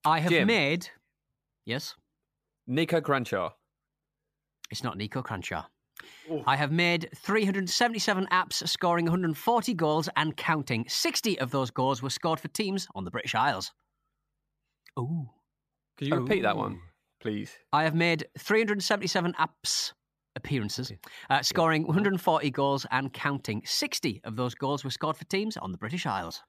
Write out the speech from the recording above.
I have Jim. made. Yes? Nico Crenshaw. It's not Nico Crenshaw. Ooh. I have made 377 apps, scoring 140 goals and counting. 60 of those goals were scored for teams on the British Isles. Ooh. Can you Ooh. repeat that one, please? I have made 377 apps, appearances, uh, scoring 140 goals and counting. 60 of those goals were scored for teams on the British Isles.